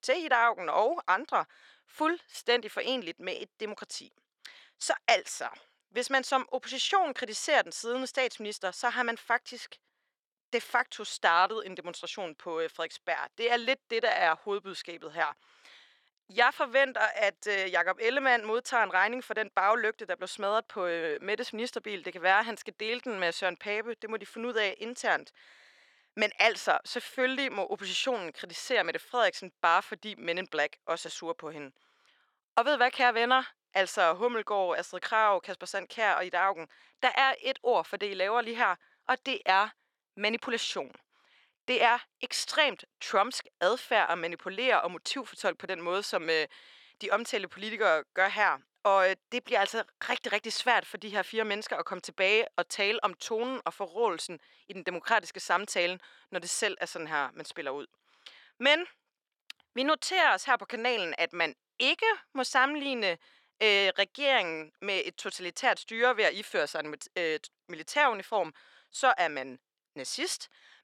til i augen og andre fuldstændig forenligt med et demokrati. Så altså, hvis man som opposition kritiserer den siddende statsminister, så har man faktisk de facto startet en demonstration på Frederiksberg. Det er lidt det, der er hovedbudskabet her. Jeg forventer, at Jakob Ellemann modtager en regning for den baglygte, der blev smadret på Mettes ministerbil. Det kan være, at han skal dele den med Søren Pape. Det må de finde ud af internt. Men altså, selvfølgelig må oppositionen kritisere Mette Frederiksen, bare fordi Men in Black også er sur på hende. Og ved hvad, kære venner? altså Hummelgaard, Astrid Krag, Kasper Sandkær og Ida Augen, der er et ord for det, I laver lige her, og det er manipulation. Det er ekstremt Trumpsk adfærd at manipulere og motivfortolke på den måde, som øh, de omtalte politikere gør her. Og øh, det bliver altså rigtig, rigtig svært for de her fire mennesker at komme tilbage og tale om tonen og forrådelsen i den demokratiske samtale, når det selv er sådan her, man spiller ud. Men vi noterer os her på kanalen, at man ikke må sammenligne regeringen med et totalitært styre ved at iføre sig en militæruniform, så er man nazist,